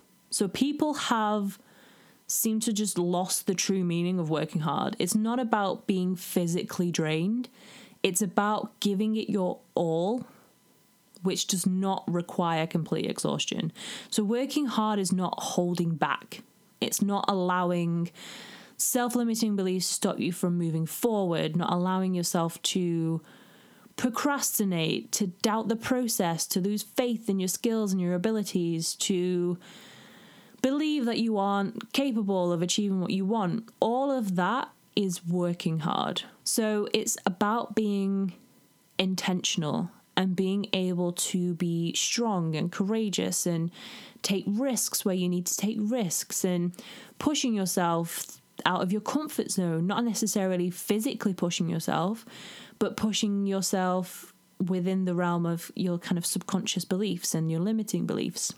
So people have seem to just lost the true meaning of working hard. It's not about being physically drained. It's about giving it your all. Which does not require complete exhaustion. So, working hard is not holding back. It's not allowing self limiting beliefs to stop you from moving forward, not allowing yourself to procrastinate, to doubt the process, to lose faith in your skills and your abilities, to believe that you aren't capable of achieving what you want. All of that is working hard. So, it's about being intentional. And being able to be strong and courageous and take risks where you need to take risks and pushing yourself out of your comfort zone, not necessarily physically pushing yourself, but pushing yourself within the realm of your kind of subconscious beliefs and your limiting beliefs.